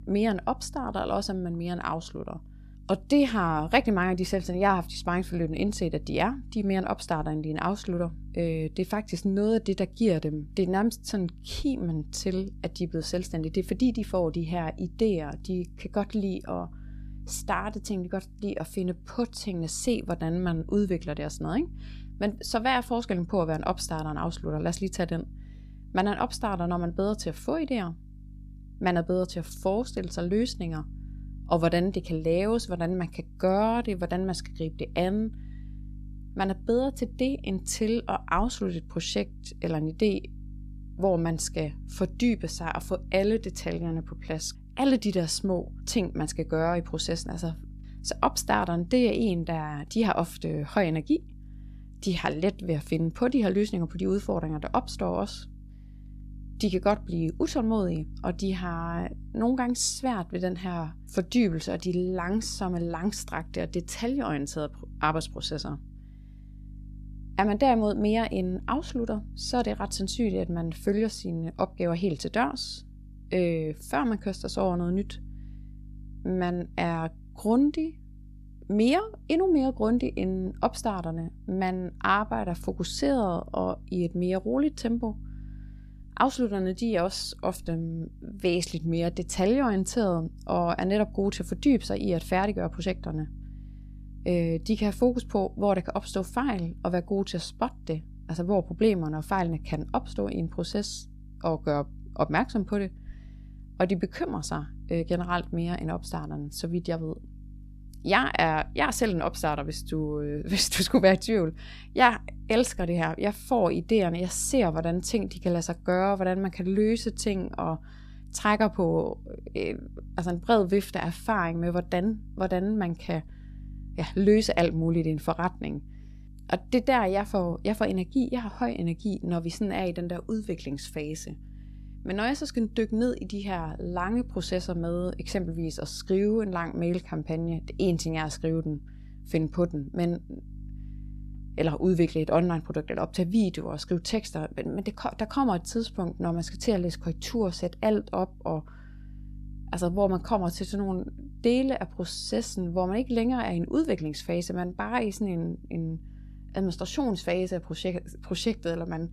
mere en opstarter, eller også er man mere en afslutter. Og det har rigtig mange af de selvstændige, jeg har haft i sparringsforløbet indset, at de er. De er mere en opstarter, end de en afslutter. det er faktisk noget af det, der giver dem. Det er nærmest sådan kimen til, at de er blevet selvstændige. Det er fordi, de får de her idéer. De kan godt lide at starte tingene godt lige at finde på tingene, se hvordan man udvikler det og sådan noget. Ikke? Men så hvad er forskellen på at være en opstarter og en afslutter? Lad os lige tage den. Man er en opstarter, når man er bedre til at få idéer. Man er bedre til at forestille sig løsninger, og hvordan det kan laves, hvordan man kan gøre det, hvordan man skal gribe det an. Man er bedre til det, end til at afslutte et projekt eller en idé, hvor man skal fordybe sig og få alle detaljerne på plads. Alle de der små ting, man skal gøre i processen. Altså, så opstarteren, det er en, der de har ofte høj energi. De har let ved at finde på de her løsninger, på de udfordringer, der opstår også. De kan godt blive utålmodige, og de har nogle gange svært ved den her fordybelse, og de langsomme, langstrakte og detaljeorienterede arbejdsprocesser. Er man derimod mere en afslutter, så er det ret sandsynligt, at man følger sine opgaver helt til dørs. Øh, før man kaster sig over noget nyt. Man er grundig, mere, endnu mere grundig end opstarterne. Man arbejder fokuseret og i et mere roligt tempo. Afslutterne de er også ofte væsentligt mere detaljeorienterede og er netop gode til at fordybe sig i at færdiggøre projekterne. Øh, de kan have fokus på, hvor der kan opstå fejl og være gode til at spotte det. Altså hvor problemerne og fejlene kan opstå i en proces og gøre opmærksom på det. Og de bekymrer sig øh, generelt mere end opstarterne, så vidt jeg ved. Jeg er, jeg er selv en opstarter, hvis du, øh, hvis du skulle være i tvivl. Jeg elsker det her. Jeg får idéerne. Jeg ser, hvordan ting de kan lade sig gøre, hvordan man kan løse ting, og trækker på øh, altså en bred vift af erfaring med, hvordan, hvordan man kan ja, løse alt muligt i en forretning. Og det er der, jeg får, jeg får energi. Jeg har høj energi, når vi sådan er i den der udviklingsfase. Men når jeg så skal dykke ned i de her lange processer med eksempelvis at skrive en lang mailkampagne, det ene ting er at skrive den, finde på den, men, eller udvikle et online produkt, eller optage videoer og skrive tekster, men, men det, der kommer et tidspunkt, når man skal til at læse korrektur og sætte alt op, og, altså, hvor man kommer til sådan nogle dele af processen, hvor man ikke længere er i en udviklingsfase, man bare er i sådan en, en administrationsfase af projektet, projektet eller man.